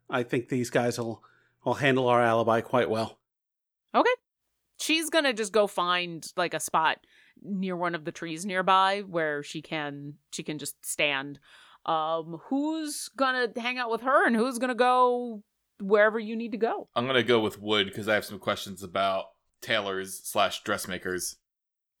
i think these guys will, will handle our alibi quite well okay she's gonna just go find like a spot near one of the trees nearby where she can she can just stand um who's gonna hang out with her and who's gonna go wherever you need to go i'm gonna go with wood because i have some questions about tailors slash dressmakers